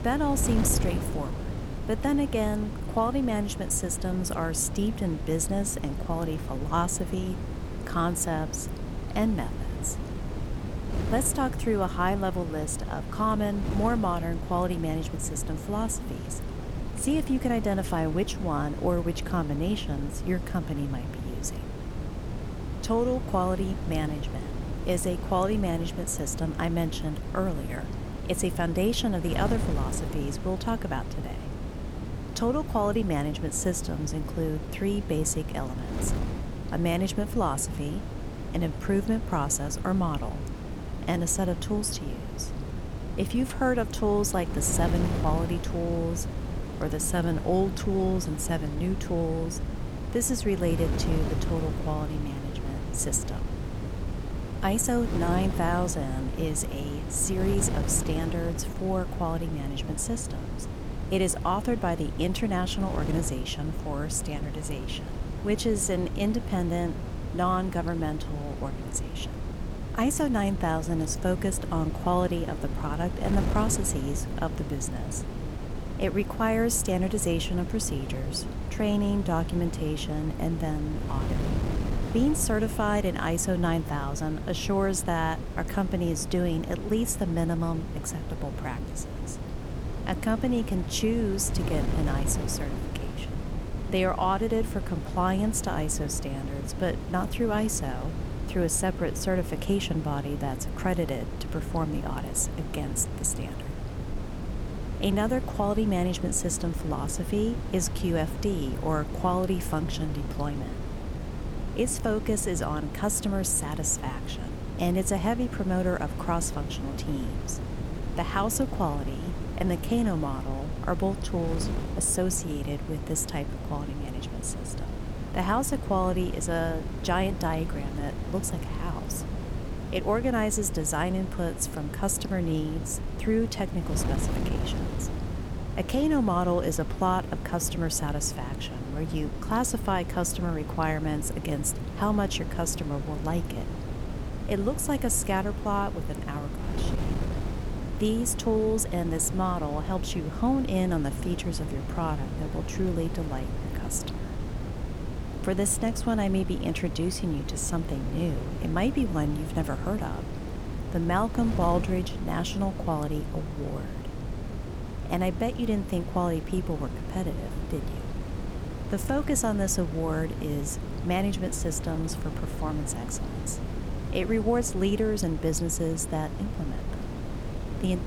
That all seems straightforward, but then again, quality management systems are steeped in business and quality philosophy, concepts, and methods. Let's talk through a high level list of common, more modern quality management system philosophies. See if you can identify which one or which combinations your company might be using. Total quality management is a quality management system I mentioned earlier. It's a foundation of the other philosophies we'll talk about today. Total quality management systems include three basic elements. A management philosophy, an improvement process or model, and a set of tools to use. If you've heard of tools like the seven quality tools or the seven old tools and seven new tools, this is related to the total quality management system. ISO 9000 is a series of standards for quality management systems. It is authored by the International Organization for Standardization, which is an independent, non governmental organization. ISO 9000 is focused on quality of the product and the processes of the business. It requires standardization of procedures, training, documentation and then auditing. Being certified in ISO 9000 assures that our company is doing at least the minimum acceptable practices. A company can choose to get an ISO certification. They are audited for compliance to ISO standards but not through ISO through a separate certification body that's accredited to perform the audits against the standard. Another quality management system philosophy is QFD, or Quality Function Deployment. Its focus is on customer satisfaction, and it's a heavy promoter of cross functional teams. The House of Quality and the Kano model are both tools associated with this type of quality management system. The house equality is a giant diagram that looks like a house. It organizes design inputs from customer needs through technical specifications. A Kano model is a plot of customer satisfaction where you classify customer requirements against how much your customer will like it. It looks like a scatter plot with an hourglass shape. These tools and this model helps you hone in on the features of your product that will truly delight your customer for this next one i may be introducing you to something new it might be one you've never heard of the malcolm baldridge national quality award and i bet you didn't think quality people were competitive did you the focus on this award is management systems for performance excellence it rewards leaders and businesses that implement them the